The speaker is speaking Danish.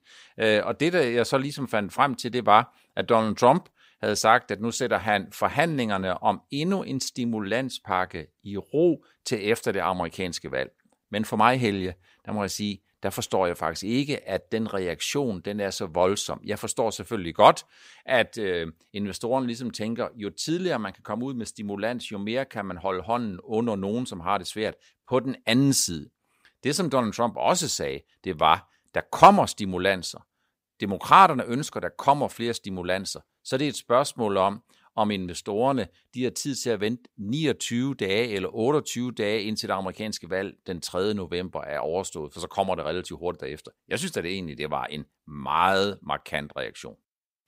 Og det, der jeg så ligesom fandt frem til, det var, at Donald Trump havde sagt, at nu sætter han forhandlingerne om endnu en stimulanspakke i ro til efter det amerikanske valg. Men for mig, Helge, der må jeg sige, der forstår jeg faktisk ikke, at den reaktion, den er så voldsom. Jeg forstår selvfølgelig godt, at øh, investorerne ligesom tænker, jo tidligere man kan komme ud med stimulans, jo mere kan man holde hånden under nogen, som har det svært på den anden side. Det, som Donald Trump også sagde, det var, der kommer stimulanser. Demokraterne ønsker, der kommer flere stimulanser, så det er et spørgsmål om, om investorerne de har tid til at vente 29 dage eller 28 dage indtil det amerikanske valg den 3. november er overstået, for så kommer det relativt hurtigt derefter. Jeg synes, at det egentlig det var en meget markant reaktion.